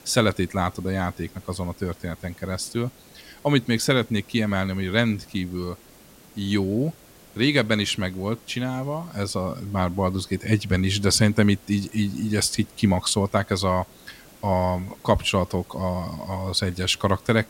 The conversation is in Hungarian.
szeletét látod a játéknak azon a történeten keresztül. Amit még szeretnék kiemelni, hogy rendkívül jó, régebben is meg volt csinálva, ez a már Baldur's Gate egyben is, de szerintem itt így, így, így, így, ezt így kimaxolták, ez a, a kapcsolatok a, az egyes karakterek